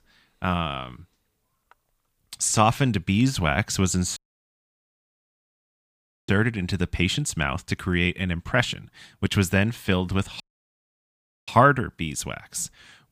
softened beeswax was inserted into the patient's mouth to create an impression, which was then filled with harder beeswax.